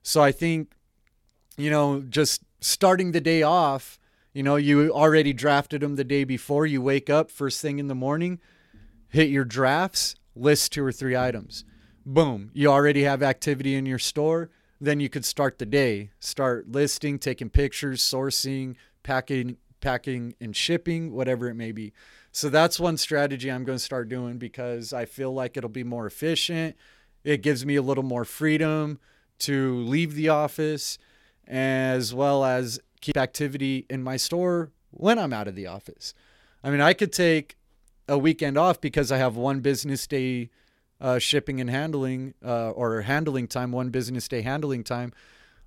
So I think, you know, just starting the day off, you know, you already drafted them the day before. You wake up first thing in the morning, hit your drafts, list two or three items. Boom, you already have activity in your store then you could start the day, start listing, taking pictures, sourcing, packing, packing and shipping, whatever it may be. So that's one strategy I'm going to start doing because I feel like it'll be more efficient. It gives me a little more freedom to leave the office as well as keep activity in my store when I'm out of the office. I mean, I could take a weekend off because I have one business day uh, shipping and handling, uh, or handling time, one business day handling time.